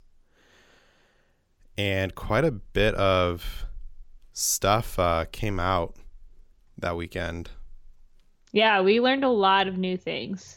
And quite a bit of stuff uh, came out that weekend. Yeah, we learned a lot of new things.